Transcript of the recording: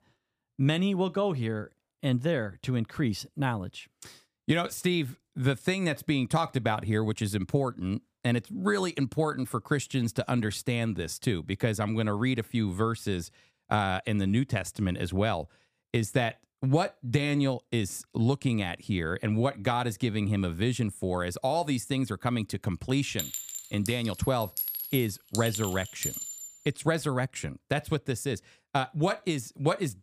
Many will go here and there to increase knowledge. You know, Steve, the thing that's being talked about here, which is important, and it's really important for Christians to understand this too, because I'm going to read a few verses uh, in the New Testament as well. Is that what Daniel is looking at here, and what God is giving him a vision for? As all these things are coming to completion in Daniel 12, is resurrection? It's resurrection. That's what this is. Uh, what is what is